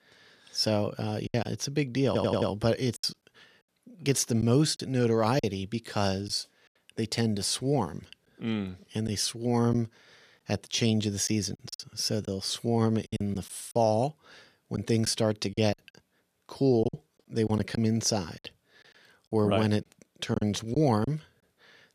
So, uh, yeah, it's a big deal, but it gets the most notoriety because they tend to swarm mm. and they swarm at the change of the seasons. So, they'll swarm in the fall when things start to get cool. They want to come inside. Or right. when it turns warm,